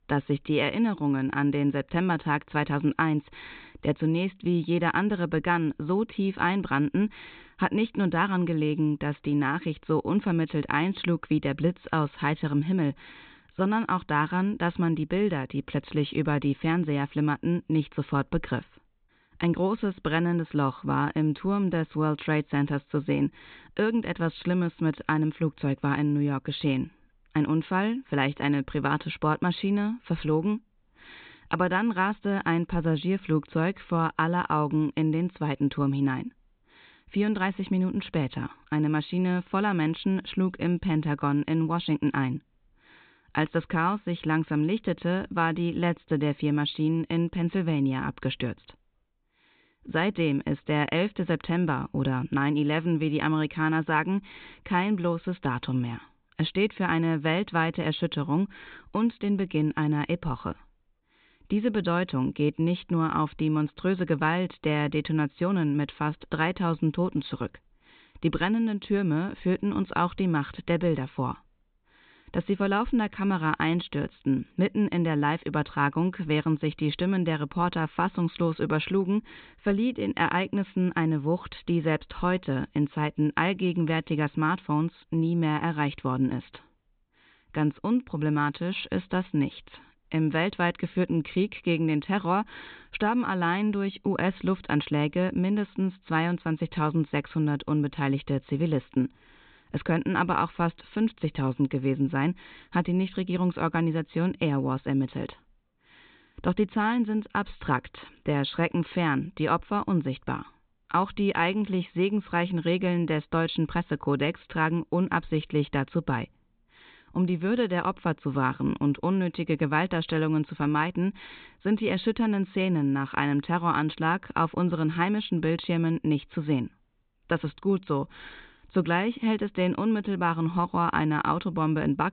Dass sich die Erinnerungen an den Septembertag 2001, der zunächst wie jeder andere begann, so tief einbrannten, hat nicht nur daran gelegen, dass die Nachricht so unvermittelt einschlug wie der Blitz aus heiterem Himmel, sondern auch daran, dass man die Bilder, die plötzlich über die Fernseher flimmerten, nicht sofort begriff. Ein großes brennendes Loch war im Turm des World Trade Centers zu sehen. Irgendetwas Schlimmes mit einem Flugzeug war in New York geschehen. Ein Unfall, vielleicht eine private Sportmaschine, verflogen? Aber dann raste ein Passagierflugzeug vor aller Augen in den zweiten Turm hinein. 34 Minuten später, eine Maschine voller Menschen schlug im Pentagon in Washington ein. Als das Chaos sich langsam lichtete, war die letzte der vier Maschinen in Pennsylvania abgestürzt. Seitdem ist der 11. September oder 9-11, wie die Amerikaner sagen, kein bloßes Datum mehr. Es steht für eine weltweite Erschütterung und den Beginn einer Epoche. Diese Bedeutung geht nicht nur auf die monströse Gewalt der Detonationen mit fast 3000 Toten zurück. Die brennenden Türme führten uns auch die Macht der Bilder vor. Dass sie vor laufender Kamera einstürzten, mitten in der Live-Übertragung, während sich die Stimmen der Reporter fassungslos überschlugen, verlieh den Ereignissen eine Wucht, die selbst heute, in Zeiten allgegenwärtiger Smartphones, nie mehr erreicht worden ist. Ganz unproblematisch ist das nicht. Im weltweit geführten Krieg gegen den Terror starben allein durch US-Luftanschläge mindestens 22.600 unbeteiligte Zivilisten. Es könnten aber auch fast 50.000 gewesen sein, hat die Nichtregierungsorganisation Airwars ermittelt. Doch die Zahlen sind abstrakt, der Schrecken fern, die Opfer unsichtbar. Auch die eigentlich segensreichen Regeln des deutschen Pressekodex tragen unabsichtlich dazu bei. Um die Würde der Opfer zu wahren und unnötige Gewaltdarstellungen zu vermeiden, sind die erschütternden Szenen nach einem Terroranschlag auf unseren heimischen Bildschirmen nicht zu sehen. Das ist gut so. Zugleich hält es den unmittelbaren Horror einer Autobombe in